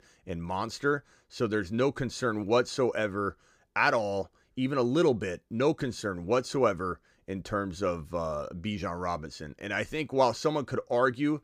and monster, so there's no concern whatsoever at all, even a little bit, no concern whatsoever in terms of uh, Bijan Robinson. And I think while someone could argue